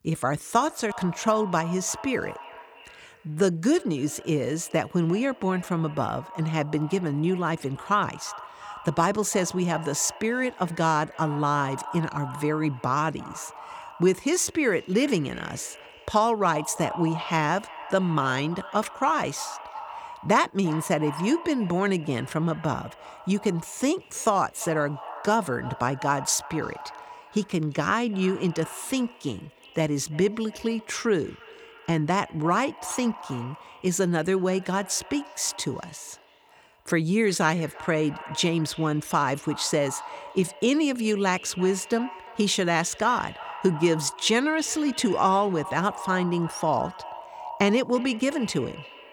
If our thoughts are controlled by His Spirit, the good news is that when we are born from above and have been given new life in Christ, the Bible says we have the Spirit of God alive in our very bodies. With His Spirit living in us, Paul writes that we have the mind of Christ. That means that if you've been born again from above, you can think thoughts that are governed by God's Spirit. He can guide you into thinking that is biblically true. And that right thinking is another way God speaks to us. For years, I have prayed James 1 5, which says, If any of you lacks wisdom, he should ask God, who gives generously to all without finding fault, and it will be given to him.